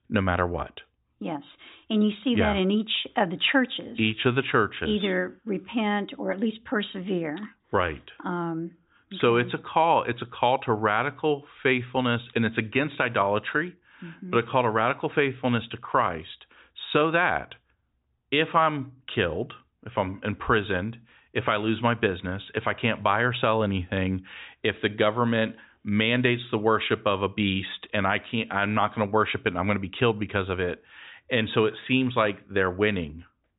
no matter what. Yes, and you see that yeah. in each of the churches. Each of the churches, either repent or at least persevere. Right. Um, okay. So it's a call. It's a call to radical faithfulness, and it's against idolatry, mm-hmm. but a call to radical faithfulness to Christ. So that if I'm killed, if I'm imprisoned, if I lose my business, if I can't buy or sell anything, if the government mandates the worship of a beast and I can I'm not going to worship it, and I'm going to be killed because of it. And so it seems like they're winning.